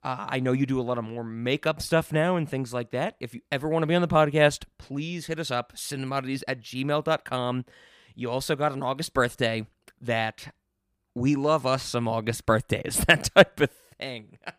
uh, I know you do a lot of more makeup stuff now and things like that. If you ever want to be on the podcast, please hit us up cinemodities at gmail.com. You also got an August birthday that we love us some August birthdays, that type of thing.